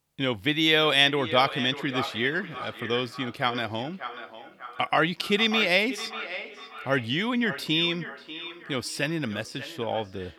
You know, video and or documentary this year uh, for those you know counting at home. Are, are you kidding me, Ace? Are you and your team you know sending a message to all of the